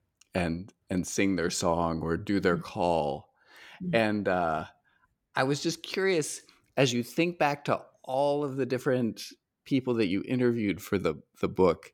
and and sing their song or do their call. Mm-hmm. And uh, I was just curious, as you think back to all of the different people that you interviewed for the, the book,